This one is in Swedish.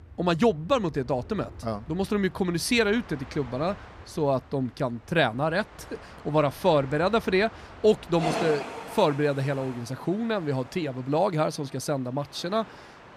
Om man jobbar mot det datumet, ja. då måste de ju kommunicera ut det till klubbarna så att de kan träna rätt och vara förberedda för det. Och de måste förbereda hela organisationen, vi har ett tv-bolag här som ska sända matcherna